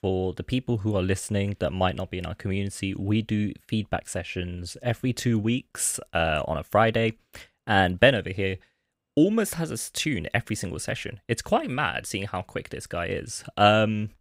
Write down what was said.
the people who are listening that might not be in our community we do feedback sessions every two weeks uh on a friday and ben over here Almost has a tune every single session. It's quite mad seeing how quick this guy is. Um,